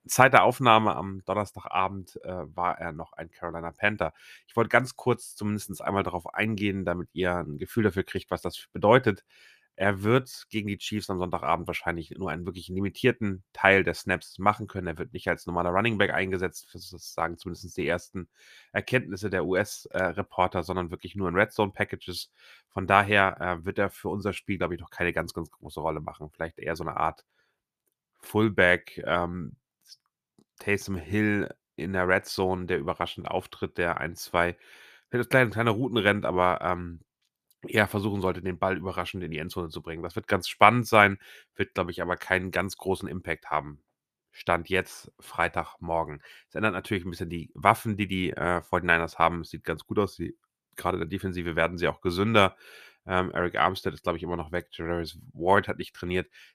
Zeit der Aufnahme am Donnerstagabend war er noch ein Carolina Panther. Ich wollte ganz kurz zumindest einmal darauf eingehen, damit ihr ein Gefühl dafür kriegt, was das bedeutet. Er wird gegen die Chiefs am Sonntagabend wahrscheinlich nur einen wirklich limitierten Teil der Snaps machen können. Er wird nicht als normaler Running Back eingesetzt, das sagen zumindest die ersten Erkenntnisse der US-Reporter, sondern wirklich nur in Red Zone Packages. Von daher wird er für unser Spiel, glaube ich, noch keine ganz ganz große Rolle machen. Vielleicht eher so eine Art Fullback, ähm, Taysom Hill in der Red Zone, der überraschend auftritt, der ein, zwei vielleicht das kleine, kleine Routen rennt, aber... Ähm, er versuchen sollte, den Ball überraschend in die Endzone zu bringen. Das wird ganz spannend sein, wird, glaube ich, aber keinen ganz großen Impact haben. Stand jetzt, Freitagmorgen. Es ändert natürlich ein bisschen die Waffen, die die äh, 49ers haben. Das sieht ganz gut aus. Gerade in der Defensive werden sie auch gesünder. Ähm, Eric Armstead ist, glaube ich, immer noch weg. Jarvis Ward hat nicht trainiert.